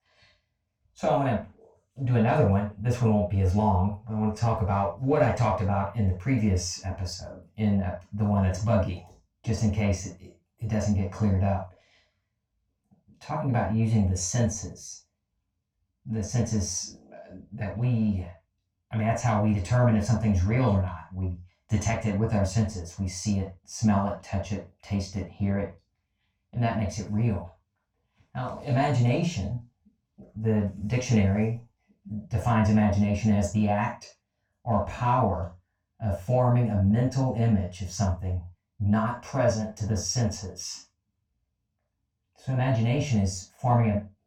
So, I'm going to do another one. This one won't be as long, but I want to talk about what I talked about in the previous episode, in the one that's buggy, just in case it doesn't get cleared up. Talking about using the senses, the senses that we, I mean, that's how we determine if something's real or not. We detect it with our senses, we see it, smell it, touch it, taste it, hear it, and that makes it real. Now, imagination, the dictionary defines imagination as the act or power of forming a mental image of something not present to the senses. So, imagination is forming a,